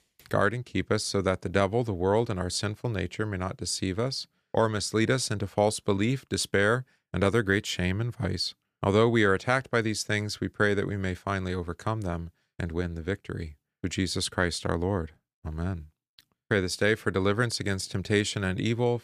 Guard and keep us so that the devil, the world, and our sinful nature may not deceive us or mislead us into false belief, despair, and other great shame and vice. Although we are attacked by these things, we pray that we may finally overcome them and win the victory. Through Jesus Christ our Lord. Amen. Pray this day for deliverance against temptation and evil,